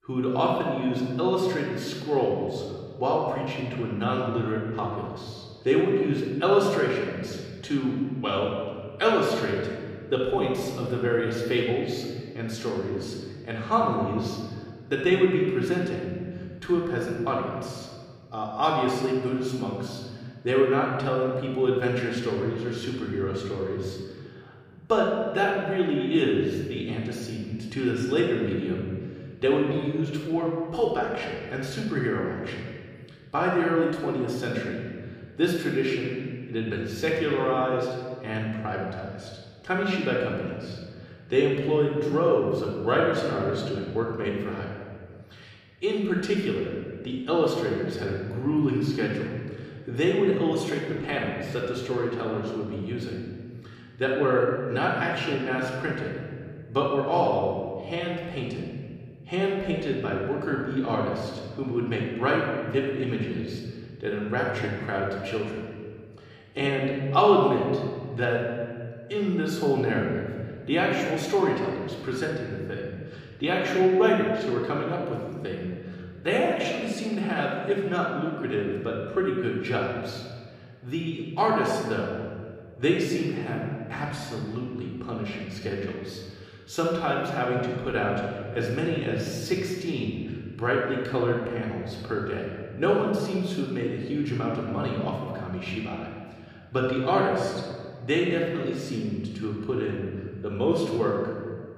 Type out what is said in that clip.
who would often use illustrated scrolls while preaching to a non-literate populace. They would use illustrations to, well, illustrate the points of the various fables and stories and homilies that they would be presenting to a peasant audience. Uh, obviously, Buddhist monks—they were not telling people adventure stories or superhero stories—but that really is the antecedent to this later medium that would be used for pulp action and superhero action. By the early twentieth century, this tradition it had been secularized and privatized. Kamishibai companies—they employed droves of writers and artists doing work made for hire. In particular. The illustrators had a grueling schedule. They would illustrate the panels that the storytellers would be using that were not actually mass printed, but were all hand painted. Hand painted by worker bee artists who would make bright, vivid images that enraptured crowds of children. And I'll admit that in this whole narrative, the actual storytellers presenting the thing, the actual writers who were coming up with the thing, they actually seem to have, if not lucrative, but pretty good jobs. The artists, though, they seem to have absolutely punishing schedules. Sometimes having to put out as many as sixteen brightly colored panels per day. No one seems to have made a huge amount of money off of kamishibai, but the artists, they definitely seemed to have put in the most work